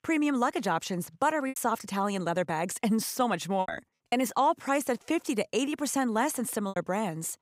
premium luggage options, buttery soft Italian leather bags, and so much more. And is all priced at 50 to 80% less than similar brands.